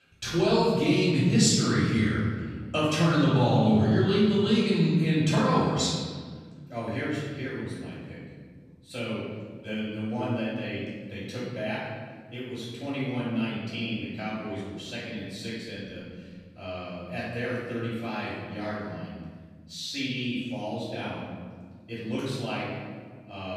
twelve-game history here of turning the ball over. You are leading the league in, in turnovers. Oh, here's here was my pick. So the the one that they, they took back. It was 21-19. The Cowboys were second and six at, the, uh, at their 35 yard line. CD falls down. It looks like uh,